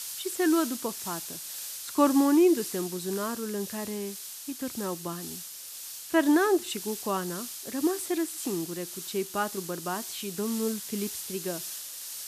și se luă după fată, scormonindu-se în buzunarul în care îi dormeau banii. Fernand și Gucoana rămaseră singure cu cei patru bărbați și domnul Filip strigă.